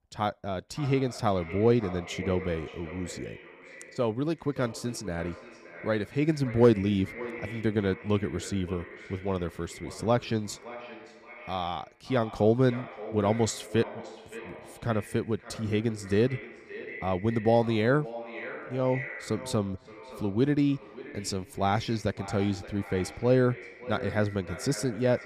Ty, uh, T Higgins, Tyler Boyd, and then Chidobe Ogwumike. So really quick on Cincinnati, right? If Higgins and Boyd leave, I think they're going to look at receiver with one of their first three selections. Uh, Keon Coleman would almost fit, f- kind of fit what T. Higgins did. Uh, win the ball in the air, you know, some some fluidity and some flashes that can tell you he's a three-phase player. Not It hasn't been consistent yet,